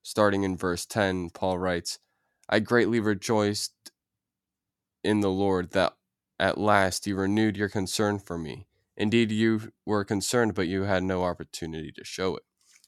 starting in verse 10, Paul writes, I greatly rejoiced in the Lord that at last you renewed your concern for me. Indeed, you were concerned, but you had no opportunity to show it.